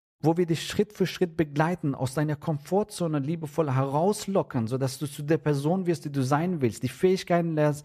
wo wir dich schritt für schritt begleiten aus deiner komfortzone liebevoll herauslocken so du zu der person wirst die du sein willst die fähigkeiten lernst